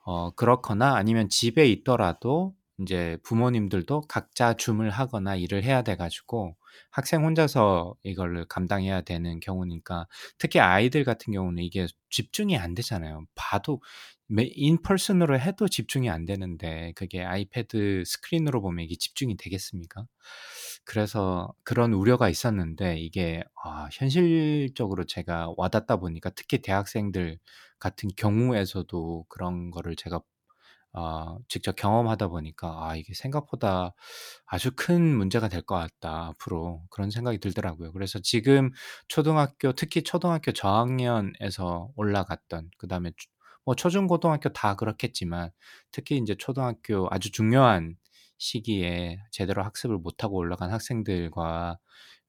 어, 그렇거나 아니면 집에 있더라도 이제 부모님들도 각자 줌을 하거나 일을 해야 돼 가지고 학생 혼자서 이걸 감당해야 되는 경우니까 특히 아이들 같은 경우는 이게 집중이 안 되잖아요. 봐도. 인 퍼슨으로 해도 집중이 안 되는데 그게 아이패드 스크린으로 보면 이게 집중이 되겠습니까? 그래서 그런 우려가 있었는데 이게 아, 현실적으로 제가 와닿다 보니까 특히 대학생들 같은 경우에서도 그런 거를 제가 어, 직접 경험하다 보니까 아 이게 생각보다 아주 큰 문제가 될것 같다 앞으로 그런 생각이 들더라고요. 그래서 지금 초등학교 특히 초등학교 저학년에서 올라갔던 그 다음에 뭐, 초, 중, 고등학교 다 그렇겠지만, 특히 이제 초등학교 아주 중요한 시기에 제대로 학습을 못하고 올라간 학생들과